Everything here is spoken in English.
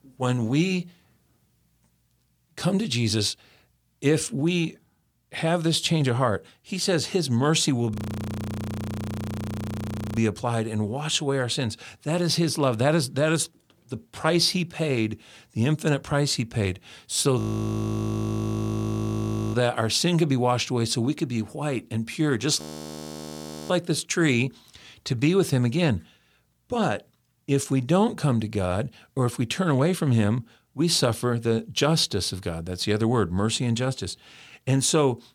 when we come to Jesus, if we have this change of heart, he says his mercy will be applied and wash away our sins. That is his love. That is that is the price he paid, the infinite price he paid, so that our sin could be washed away, so we could be white and pure, just like this tree, to be with him again. But if we don't come to God, or if we turn away from him, we suffer the justice of God. That's the other word mercy and justice. And so